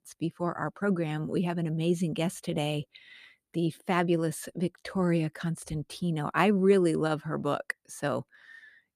before our program. We have an amazing guest today, the fabulous Victoria Constantino. I really love her book, so